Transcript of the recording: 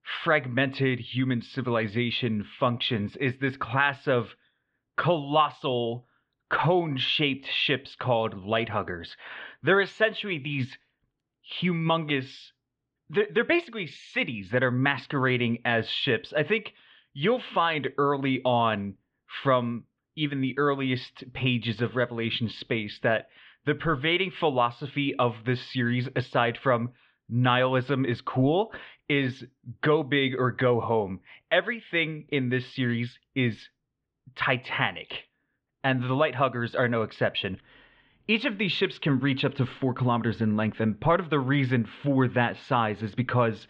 fragmented human civilization functions is this class of colossal. Cone shaped ships called Lighthuggers. They're essentially these humongous, they're, they're basically cities that are masquerading as ships. I think you'll find early on from even the earliest pages of Revelation Space that the pervading philosophy of this series, aside from nihilism is cool, is go big or go home. Everything in this series is titanic and the light huggers are no exception. each of these ships can reach up to four kilometers in length, and part of the reason for that size is because